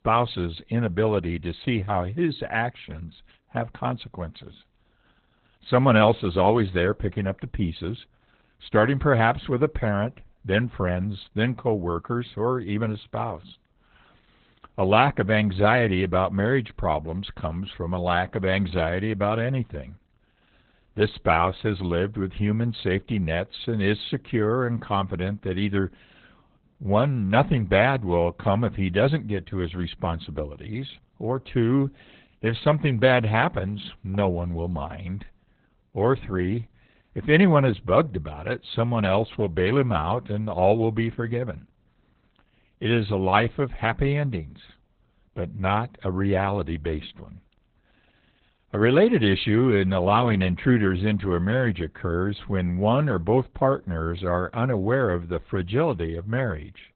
inability to see how his actions have consequences. Someone else is always there picking up the pieces, starting perhaps with a parent, then friends, then co-workers, or even a spouse. A lack of anxiety about marriage problems comes from a lack of anxiety about anything. This spouse has lived with human safety nets and is secure and confident that either one, nothing bad will come if he doesn't get to his responsibilities. Or two, if something bad happens, no one will mind. Or three, if anyone is bugged about it, someone else will bail him out and all will be forgiven. It is a life of happy endings, but not a reality based one. A related issue in allowing intruders into a marriage occurs when one or both partners are unaware of the fragility of marriage